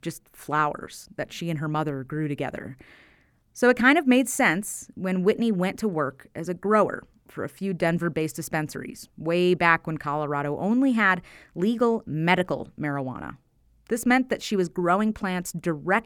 just flowers that she and her mother grew together. So it kind of made sense when Whitney went to work as a grower for a few Denver based dispensaries way back when Colorado only had legal medical marijuana. This meant that she was growing plants